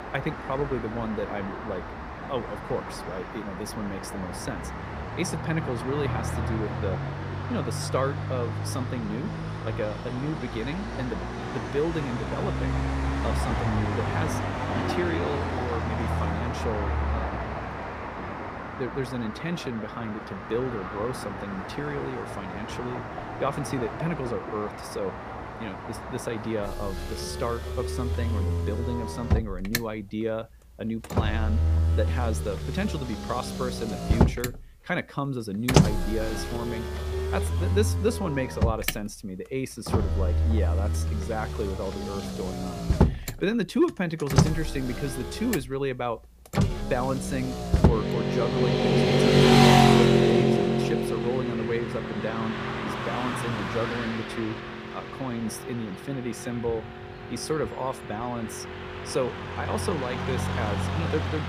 I think, probably the one that I'm like, oh, of course, right? You know, this one makes the most sense. Ace of pentacles really has to do with the, you know, the start of something new, like a, a new beginning and the, the building and developing of something new that has material or maybe financial, um, uh, there, there's an intention behind it to build or grow something materially or financially you often see that pentacles are earth so you know this this idea of the start of something or the building of something or a new idea a new plan that has the potential to be prosperous in the future kind of comes as a new idea is forming that's th- this this one makes a lot of sense to me the ace is sort of like yeah that's exactly with all the earth going on but then the two of pentacles is interesting because the two is really about Balancing or or juggling things, you can see he's on one foot. The waves and ships are rolling on the waves up and down. He's balancing or juggling the two uh, coins in the infinity symbol. He's sort of off balance. So I also like this as you know there there